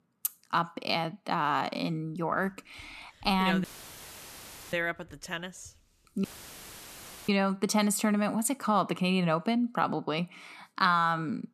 up at uh in York. And you know, they're up at the tennis. You know, the tennis tournament. What's it called? The Canadian Open, probably. Um